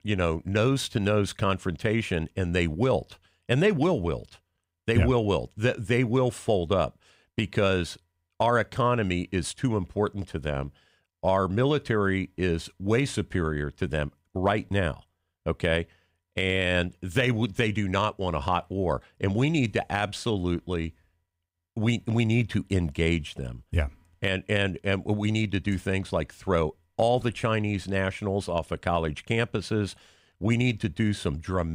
you know nose to nose confrontation and they wilt and they will wilt they yeah. will wilt that they, they will fold up because our economy is too important to them our military is way superior to them right now okay and they would they do not want a hot war and we need to absolutely we we need to engage them yeah and and and we need to do things like throw all the Chinese nationals off of college campuses, we need to do some